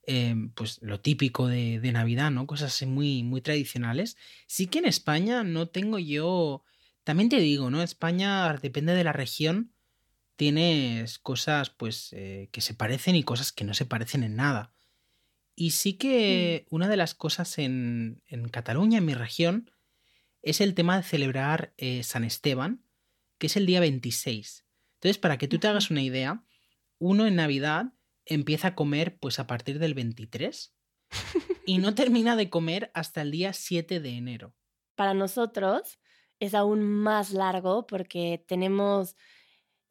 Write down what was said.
eh, pues lo típico de, de Navidad, ¿no? Cosas muy, muy tradicionales. Sí que en España no tengo yo... También te digo, ¿no? España, depende de la región, tienes cosas, pues, eh, que se parecen y cosas que no se parecen en nada. Y sí que sí. una de las cosas en, en Cataluña, en mi región, es el tema de celebrar eh, San Esteban, que es el día 26. Entonces, para que tú te hagas una idea, uno en Navidad... Empieza a comer pues a partir del 23 y no termina de comer hasta el día 7 de enero. Para nosotros es aún más largo porque tenemos